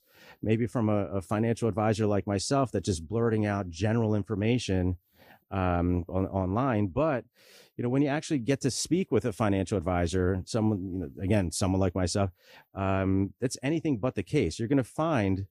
maybe from a, a financial advisor like myself that just blurting out general information. Um, on, online, but you know, when you actually get to speak with a financial advisor, someone, you know, again, someone like myself, um, that's anything but the case. You're going to find